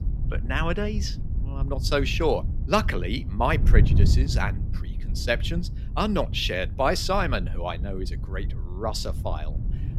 But nowadays, well, I'm not so sure. Luckily, my prejudices and preconceptions are not shared by Simon, who I know is a great Russophile.